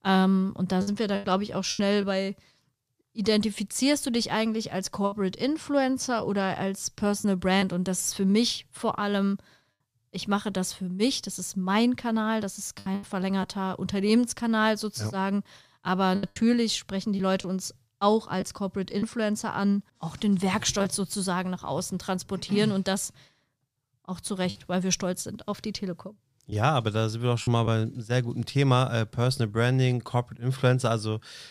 Ähm, und da sind wir dann, glaube ich, auch schnell bei identifizierst du dich eigentlich als Corporate Influencer oder als Personal Brand? Und das ist für mich vor allem, ich mache das für mich, das ist mein Kanal, das ist kein verlängerter Unternehmenskanal sozusagen. Ja. Aber natürlich sprechen die Leute uns auch als Corporate Influencer an, auch den Werkstolz sozusagen nach außen transportieren und das auch zu Recht, weil wir stolz sind auf die Telekom. Ja, aber da sind wir doch schon mal bei einem sehr guten Thema: äh, Personal Branding, Corporate Influencer. Also